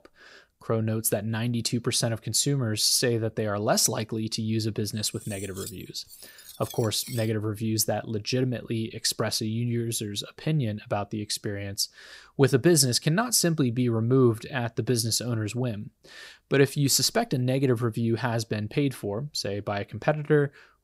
Crow notes that 92% of consumers say that they are less likely to use a business with negative reviews. Of course, negative reviews that legitimately express a user's opinion about the experience with a business cannot simply be removed at the business owner's whim. But if you suspect a negative review has been paid for, say by a competitor,